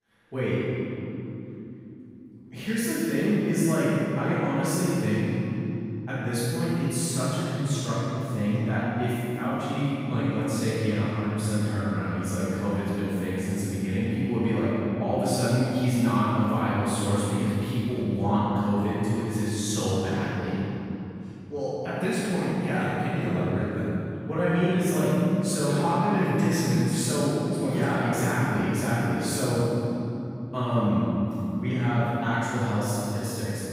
wait here's the thing is like i honestly think at this point it's such a constructed thing that if fauci like let's say he had 100% turnaround and he's like covid's been fake since the beginning people would be like all of a sudden he's not a viable source because people want covid to exist so badly well at this point yeah okay, can you yeah. elaborate that what i mean is like so cognitive dissonance so what it's yeah called. exactly exactly so um we have actual health statistics